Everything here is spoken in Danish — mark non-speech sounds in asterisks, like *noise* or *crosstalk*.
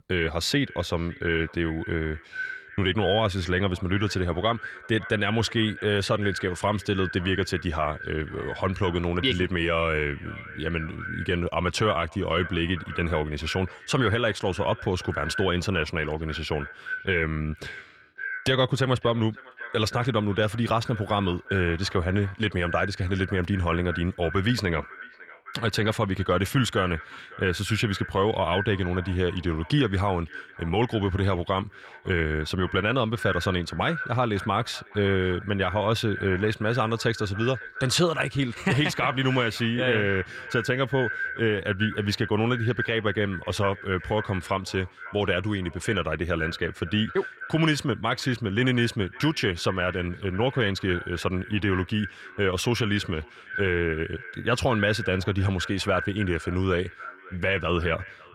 øh, har set, og som øh, det er jo, øh, nu er det ikke nogen overraskelse længere, hvis man lytter til det her program, det, den er måske øh, sådan lidt skævt fremstillet. Det virker til, at de har øh, håndplukket nogle af de ja. lidt mere, øh, jamen igen, amatøragtige øjeblikke i den her organisation, som jo heller ikke slår sig op på at skulle være en stor international organisation. Øh, det har jeg godt kunne tænke mig at spørge om nu eller snak lidt om nu, det er fordi resten af programmet, øh, det skal jo handle lidt mere om dig, det skal handle lidt mere om dine holdninger og dine overbevisninger. Og jeg tænker for, at vi kan gøre det fyldskørende, så synes jeg, at vi skal prøve at afdække nogle af de her ideologier. Vi har jo en, en målgruppe på det her program, øh, som jo blandt andet ombefatter sådan en som mig. Jeg har læst Marx, øh, men jeg har også øh, læst en masse andre tekster osv. Den sidder der ikke helt, helt skarpt lige nu, må jeg sige. *laughs* ja, ja. Øh, så jeg tænker på, øh, at, vi, at vi skal gå nogle af de her begreber igennem, og så øh, prøve at komme frem til, hvor det er, du egentlig befinder dig i det her landskab. Fordi jo. kommunisme, marxisme, leninisme, Juche, som er den nordkoreanske øh, sådan ideologi, øh, og socialisme, øh, jeg tror en masse dansker, har måske svært ved egentlig at finde ud af, hvad er hvad her.